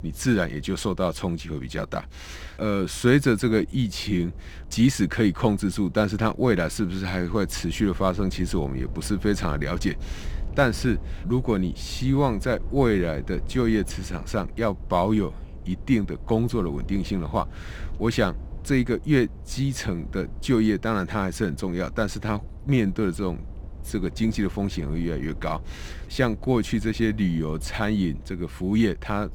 你自然也就受到冲击会比较大。呃，随着这个疫情，即使可以控制住，但是它未来是不是还会持续的发生？其实我们也不是非常的了解。但是如果你希望在未来的就业市场上要保有一定的工作的稳定性的话，我想这一个越基层的就业，当然它还是很重要，但是它面对的这种。这个经济的风险会越来越高，像过去这些旅游、餐饮这个服务业，它